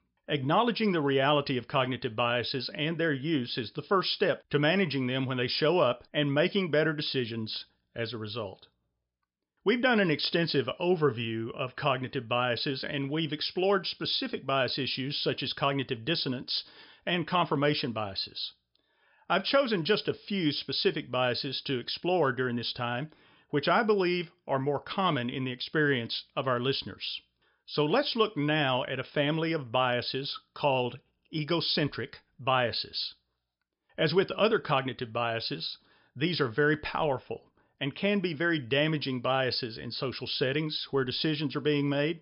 Acknowledging the reality of cognitive biases and their use is the first step to managing them when they show up and making better decisions as a result. We've done an extensive overview of cognitive biases and we've explored specific bias issues such as cognitive dissonance and confirmation biases. I've chosen just a few specific biases to explore during this time, which I believe are more common in the experience of our listeners. So let's look now at a family of biases called egocentric biases. As with other cognitive biases, these are very powerful and can be very damaging biases in social settings where decisions are being made